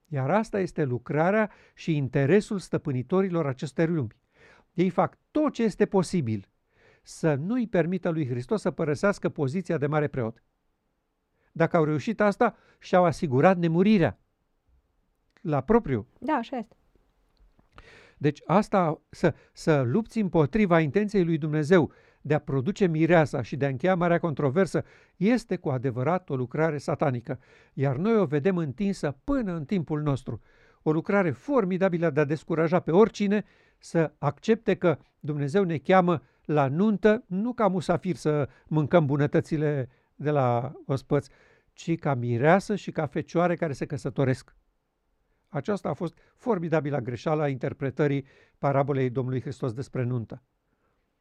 Iar asta este lucrarea și interesul stăpânitorilor acestei lumi. Ei fac tot ce este posibil să nu-i permită lui Hristos să părăsească poziția de mare preot. Dacă au reușit asta, și-au asigurat nemurirea. La propriu. Da, așa este. Deci asta, să, să, lupți împotriva intenției lui Dumnezeu de a produce mireasa și de a încheia marea controversă, este cu adevărat o lucrare satanică, iar noi o vedem întinsă până în timpul nostru. O lucrare formidabilă de a descuraja pe oricine să accepte că Dumnezeu ne cheamă la nuntă, nu ca musafir să mâncăm bunătățile de la ospăți, ci ca mireasă și ca fecioare care se căsătoresc. Aceasta a fost formidabilă greșeală a interpretării parabolei Domnului Hristos despre nuntă.